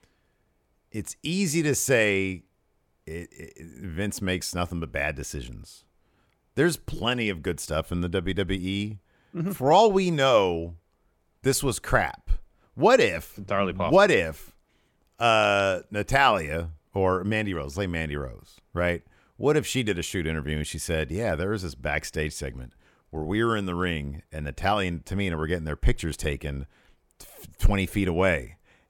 it's easy to say it, it, Vince makes nothing but bad decisions there's plenty of good stuff in the WWE mm-hmm. for all we know this was crap what if entirely possible. what if uh natalia or Mandy Rose, like Mandy Rose, right? What if she did a shoot interview and she said, Yeah, there was this backstage segment where we were in the ring and Natalie and Tamina were getting their pictures taken 20 feet away.